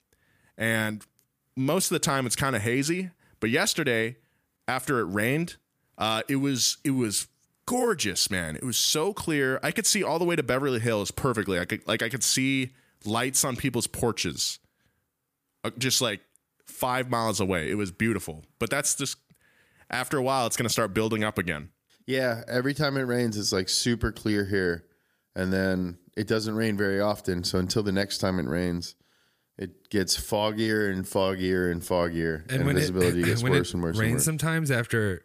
And most of the time, it's kind of hazy. But yesterday, after it rained, uh, it was it was gorgeous, man. It was so clear. I could see all the way to Beverly Hills perfectly. I could, like I could see lights on people's porches, just like five miles away. It was beautiful. But that's just after a while, it's going to start building up again. Yeah, every time it rains it's like super clear here and then it doesn't rain very often so until the next time it rains it gets foggier and foggier and foggier and, and visibility it, it, gets worse and worse. when it rains and sometimes after